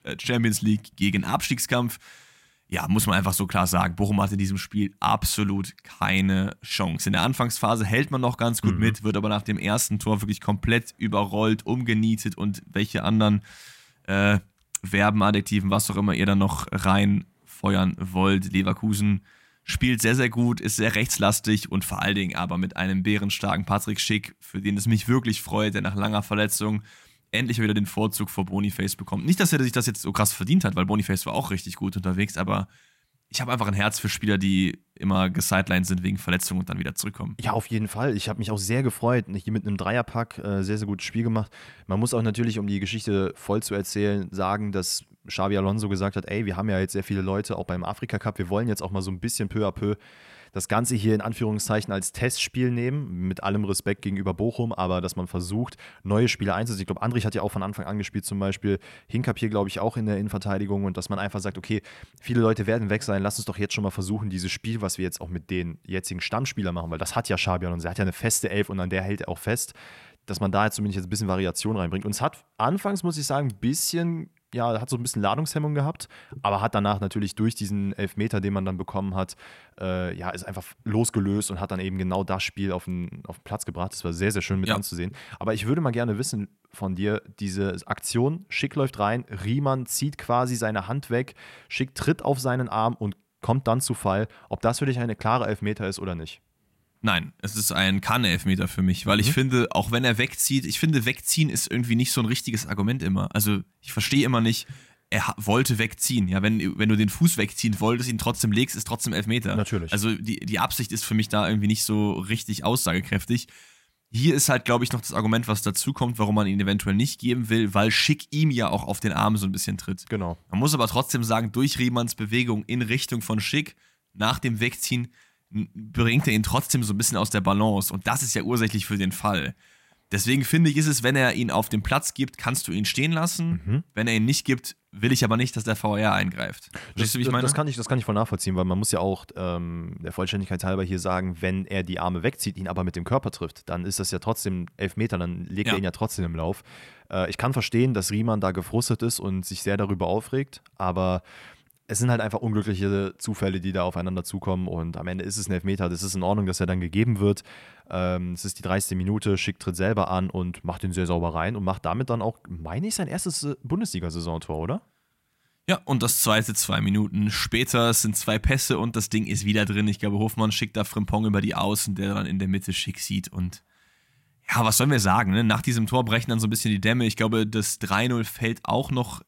Champions League gegen Abstiegskampf. Ja, muss man einfach so klar sagen. Bochum hat in diesem Spiel absolut keine Chance. In der Anfangsphase hält man noch ganz gut mhm. mit, wird aber nach dem ersten Tor wirklich komplett überrollt, umgenietet und welche anderen äh, Verben, Adjektiven, was auch immer ihr dann noch reinfeuern wollt. Leverkusen. Spielt sehr, sehr gut, ist sehr rechtslastig und vor allen Dingen aber mit einem bärenstarken Patrick Schick, für den es mich wirklich freut, der nach langer Verletzung endlich wieder den Vorzug vor Boniface bekommt. Nicht, dass er sich das jetzt so krass verdient hat, weil Boniface war auch richtig gut unterwegs, aber ich habe einfach ein Herz für Spieler, die immer gesidelined sind wegen Verletzungen und dann wieder zurückkommen. Ja, auf jeden Fall. Ich habe mich auch sehr gefreut. Hier mit einem Dreierpack äh, sehr, sehr gutes Spiel gemacht. Man muss auch natürlich, um die Geschichte voll zu erzählen, sagen, dass. Xabi Alonso gesagt hat, ey, wir haben ja jetzt sehr viele Leute auch beim Afrika Cup. Wir wollen jetzt auch mal so ein bisschen peu à peu das Ganze hier in Anführungszeichen als Testspiel nehmen, mit allem Respekt gegenüber Bochum, aber dass man versucht, neue Spieler einzusetzen. Ich glaube, Andrich hat ja auch von Anfang an gespielt, zum Beispiel Hinkap hier, glaube ich, auch in der Innenverteidigung und dass man einfach sagt, okay, viele Leute werden weg sein. Lass uns doch jetzt schon mal versuchen, dieses Spiel, was wir jetzt auch mit den jetzigen Stammspielern machen, weil das hat ja Xabi Alonso. Er hat ja eine feste Elf und an der hält er auch fest. Dass man da jetzt zumindest ein bisschen Variation reinbringt. Und es hat anfangs, muss ich sagen, ein bisschen, ja, hat so ein bisschen Ladungshemmung gehabt, aber hat danach natürlich durch diesen Elfmeter, den man dann bekommen hat, äh, ja, ist einfach losgelöst und hat dann eben genau das Spiel auf den, auf den Platz gebracht. Das war sehr, sehr schön mit anzusehen. Ja. Aber ich würde mal gerne wissen von dir: diese Aktion schick läuft rein, Riemann zieht quasi seine Hand weg, schickt Tritt auf seinen Arm und kommt dann zu Fall, ob das für dich eine klare Elfmeter ist oder nicht. Nein, es ist ein kann elfmeter für mich, weil mhm. ich finde, auch wenn er wegzieht, ich finde, wegziehen ist irgendwie nicht so ein richtiges Argument immer. Also, ich verstehe immer nicht, er wollte wegziehen. Ja, wenn, wenn du den Fuß wegziehen wolltest, ihn trotzdem legst, ist trotzdem Elfmeter. Natürlich. Also, die, die Absicht ist für mich da irgendwie nicht so richtig aussagekräftig. Hier ist halt, glaube ich, noch das Argument, was dazukommt, warum man ihn eventuell nicht geben will, weil Schick ihm ja auch auf den Arm so ein bisschen tritt. Genau. Man muss aber trotzdem sagen, durch Riemanns Bewegung in Richtung von Schick nach dem Wegziehen. Bringt er ihn trotzdem so ein bisschen aus der Balance und das ist ja ursächlich für den Fall. Deswegen finde ich ist es, wenn er ihn auf dem Platz gibt, kannst du ihn stehen lassen. Mhm. Wenn er ihn nicht gibt, will ich aber nicht, dass der VR eingreift. Das, du, wie ich meine? Das kann ich, das kann ich voll nachvollziehen, weil man muss ja auch ähm, der Vollständigkeit halber hier sagen, wenn er die Arme wegzieht, ihn aber mit dem Körper trifft, dann ist das ja trotzdem elf Meter, dann legt ja. er ihn ja trotzdem im Lauf. Äh, ich kann verstehen, dass Riemann da gefrustet ist und sich sehr darüber aufregt, aber es sind halt einfach unglückliche Zufälle, die da aufeinander zukommen. Und am Ende ist es ein Elfmeter. Das ist in Ordnung, dass er dann gegeben wird. Ähm, es ist die 30. Minute. Schick tritt selber an und macht den sehr sauber rein. Und macht damit dann auch, meine ich, sein erstes Bundesliga-Saisontor, oder? Ja, und das zweite zwei Minuten später. sind zwei Pässe und das Ding ist wieder drin. Ich glaube, Hofmann schickt da Frimpong über die Außen, der dann in der Mitte schick sieht. Und ja, was sollen wir sagen? Ne? Nach diesem Tor brechen dann so ein bisschen die Dämme. Ich glaube, das 3-0 fällt auch noch.